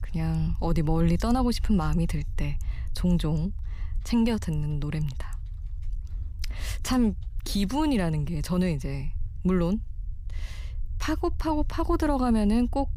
그냥, 어디 멀리 떠나고 싶은 마음이 들 때, 종종 챙겨 듣는 노래입니다. 참, 기분이라는 게, 저는 이제, 물론, 파고파고 파고, 파고 들어가면은 꼭